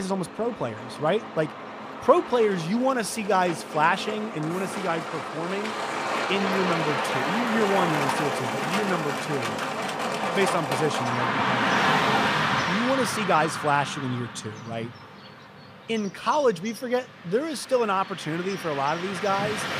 as almost pro players, right? Like pro players, you want to see guys flashing and you want to see guys performing in your number two. you year, year one, you want to see it too, but year number two, based on position, you know, it depends, but you want to see guys flashing in year two right in college we forget there is still an opportunity for a lot of these guys